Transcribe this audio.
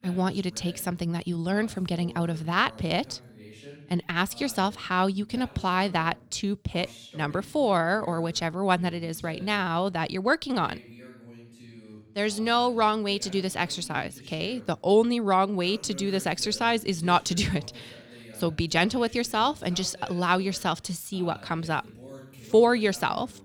I want you to take something that you learned from getting out of that pit and ask yourself how you can apply that to pit number four or whichever one that it is right now that you're working on. There's no wrong way to do this exercise, okay? The only wrong way to do this exercise is not to do it. So be gentle with yourself and just allow yourself to see what comes up for yourself